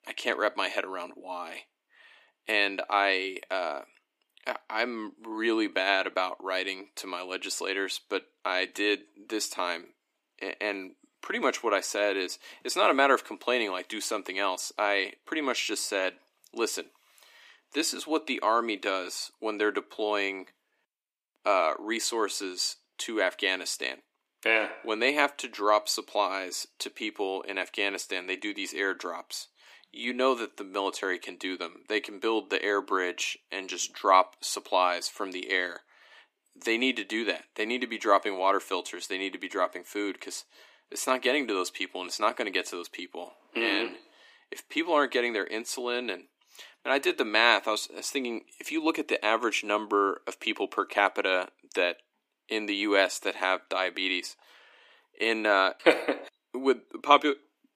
I can't wrap my head around why. And I uh, I'm really bad about writing to my legislators, but I did this time, and pretty much what I said is it's not a matter of complaining. Like do something else. I pretty much just said, listen, this is what the army does when they're deploying uh, resources to Afghanistan. Yeah. when they have to drop supplies to people in afghanistan they do these airdrops you know that the military can do them they can build the air bridge and just drop supplies from the air they need to do that they need to be dropping water filters they need to be dropping food because it's not getting to those people and it's not going to get to those people mm-hmm. and if people aren't getting their insulin and, and i did the math I was, I was thinking if you look at the average number of people per capita that in the U.S., that have diabetes, in uh, with